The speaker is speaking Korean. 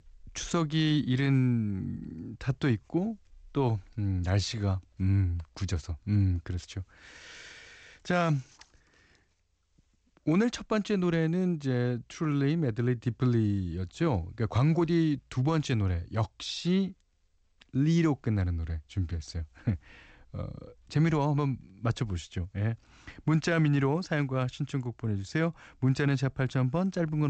추석이 이른 탓도 있고, 또, 음, 날씨가, 음, 굳어서, 음, 그렇죠. 자, 오늘 첫 번째 노래는 이제, truly medley 였죠. 그, 그러니까 광고디 두 번째 노래. 역시, 리로 끝나는 노래 준비했어요. 어, 재미로 한번 맞춰보시죠. 예, 문자 미니로 사연과 신청곡 보내주세요. 문자는 샵8 0 0 0 짧은